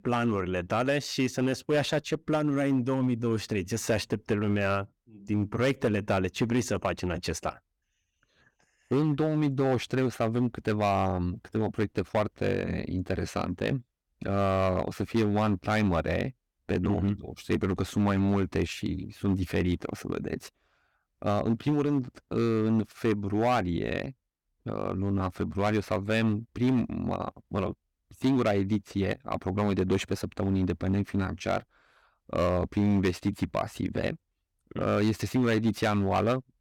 planurile tale și să ne spui așa ce planuri ai în 2023? Ce se aștepte lumea din proiectele tale? Ce vrei să faci în acesta? an? În 2023 o să avem câteva câteva proiecte foarte interesante. Uh, o să fie one-timer-e pe 22, uh-huh. pentru că sunt mai multe și sunt diferite, o să vedeți. Uh, în primul rând, uh, în februarie, uh, luna februarie, o să avem prim, uh, mă rog, singura ediție a programului de 12 săptămâni independent financiar uh, prin investiții pasive. Uh, uh. Uh, este singura ediție anuală,